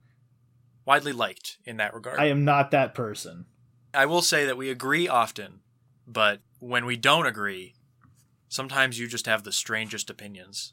widely liked in that regard. I am not that person. I will say that we agree often, but when we don't agree, sometimes you just have the strangest opinions,